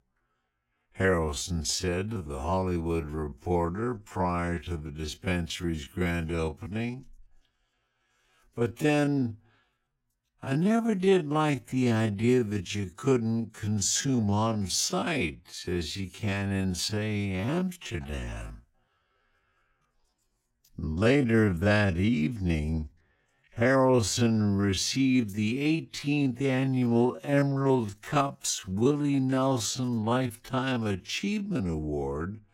Harrelson said to the Hollywood reporter prior to the dispensary's grand opening. But then, I never did like the idea that you couldn't consume on site as you can in, say, Amsterdam. Later that evening, Harrelson received the 18th Annual Emerald Cups Willie Nelson Lifetime Achievement Award